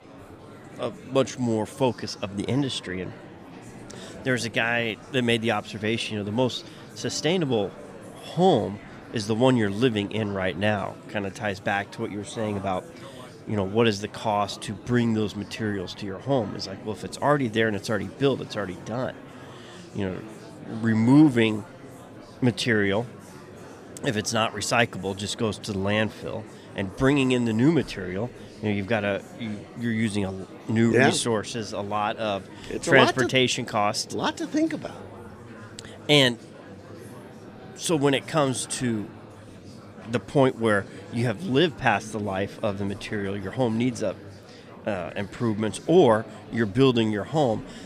a much more focus of the industry. And there's a guy that made the observation you know, the most sustainable home is the one you're living in right now kind of ties back to what you're saying about you know what is the cost to bring those materials to your home It's like well if it's already there and it's already built it's already done you know removing material if it's not recyclable just goes to the landfill and bringing in the new material you know you've got a you, you're using a new yeah. resources a lot of it's transportation costs, a lot to, cost. lot to think about and so when it comes to the point where you have lived past the life of the material, your home needs up uh, improvements, or you're building your home,